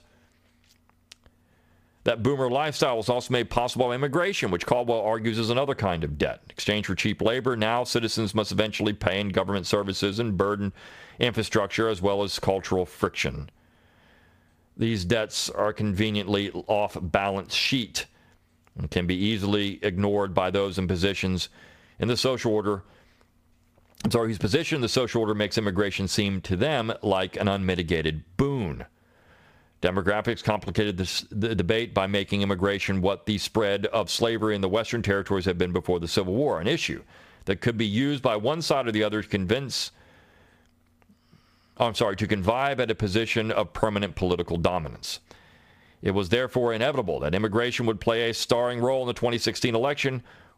That boomer lifestyle was also made possible by immigration, which Caldwell argues is another kind of debt. In exchange for cheap labor, now citizens must eventually pay in government services and burden infrastructure as well as cultural friction. These debts are conveniently off balance sheet. Can be easily ignored by those in positions in the social order. I'm sorry, whose position in the social order makes immigration seem to them like an unmitigated boon. Demographics complicated this, the debate by making immigration what the spread of slavery in the Western territories had been before the Civil War, an issue that could be used by one side or the other to convince, oh, I'm sorry, to convive at a position of permanent political dominance. It was therefore inevitable that immigration would play a starring role in the 2016 election